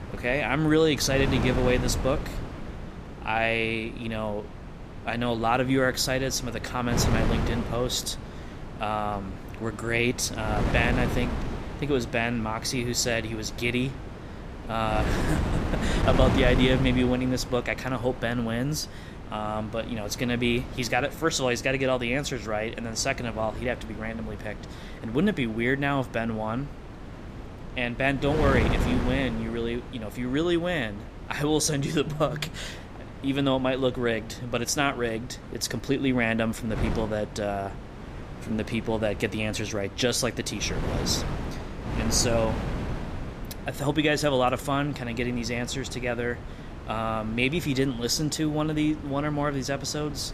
okay i'm really excited to give away this book i you know i know a lot of you are excited some of the comments in my linkedin post um, we're great. Uh, Ben, I think, I think it was Ben Moxie who said he was giddy, uh, about the idea of maybe winning this book. I kind of hope Ben wins. Um, but you know, it's gonna be, he's got it, first of all, he's gotta get all the answers right. And then, second of all, he'd have to be randomly picked. And wouldn't it be weird now if Ben won? And Ben, don't worry. If you win, you really, you know, if you really win, I will send you the book, even though it might look rigged, but it's not rigged. It's completely random from the people that, uh, from the people that get the answers right just like the t-shirt was and so i hope you guys have a lot of fun kind of getting these answers together um, maybe if you didn't listen to one of the one or more of these episodes